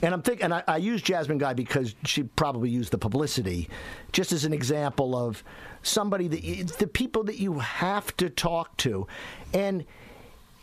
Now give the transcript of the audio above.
and i'm thinking i use jasmine guy because she probably used the publicity just as an example of somebody that the people that you have to talk to and